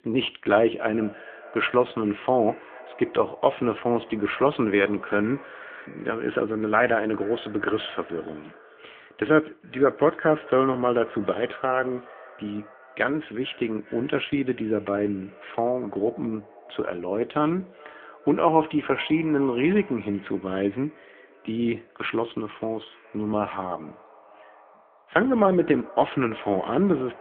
nicht gleich einem geschlossenen Fonds. Es gibt auch offene Fonds, die geschlossen werden können. Das ist also leider eine große Begriffsverwirrung. Deshalb dieser Podcast soll noch mal dazu beitragen, die ganz wichtigen Unterschiede dieser beiden Fondsgruppen zu erläutern und auch auf die verschiedenen Risiken hinzuweisen, die geschlossene Fonds nun mal haben. Fangen wir mal mit dem offenen Fonds an. Das ist